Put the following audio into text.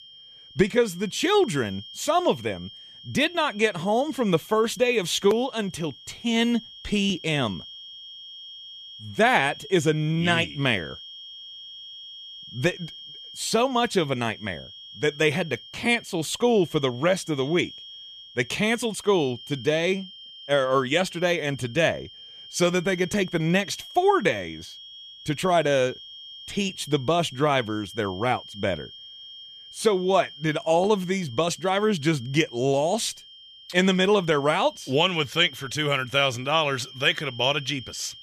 because the children some of them did not get home from the first day of school until 10 p.m. That is a nightmare. Yeah. That so much of a nightmare. That they had to cancel school for the rest of the week. They canceled school today or, or yesterday and today, so that they could take the next four days to try to teach the bus drivers their routes better. So what? Did all of these bus drivers just get lost in the middle of their routes? One would think for two hundred thousand dollars, they could have bought a Jeepus.